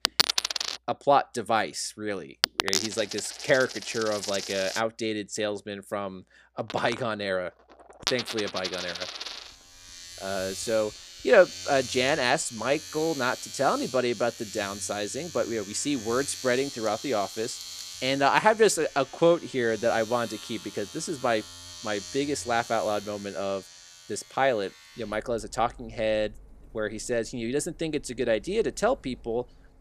a plot device really he's like this caricature of like a outdated salesman from a bygone era Thankfully, a bygone era. Uh, so, you know, uh, Jan asked Michael not to tell anybody about the downsizing, but you know, we see word spreading throughout the office. And uh, I have just a, a quote here that I wanted to keep because this is my my biggest laugh out loud moment of this pilot. You know, Michael has a talking head where he says, you know, he doesn't think it's a good idea to tell people